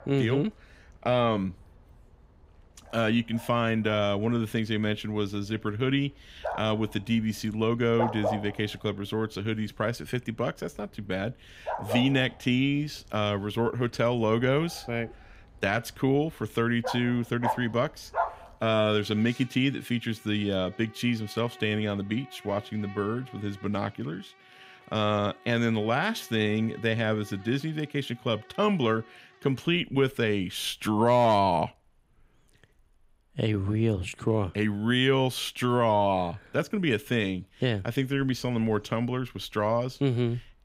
mm-hmm. um uh, you can find uh one of the things they mentioned was a zippered hoodie uh with the DVC logo Disney Vacation Club resorts the hoodie's priced at 50 bucks that's not too bad V neck tees uh, resort hotel logos right. that's cool for 32 33 bucks uh there's a Mickey tee that features the uh, big cheese himself standing on the beach watching the birds with his binoculars uh And then the last thing they have is a Disney Vacation Club tumbler, complete with a straw, a real straw, a real straw. That's going to be a thing. Yeah, I think they're going to be selling more tumblers with straws, mm-hmm.